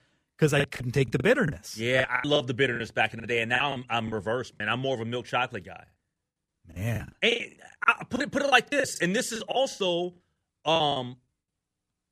I couldn't take the bitterness. Yeah, I love the bitterness back in the day. And now I'm, I'm reversed, man. I'm more of a milk chocolate guy. Man. I put, it, put it like this. And this is also, um,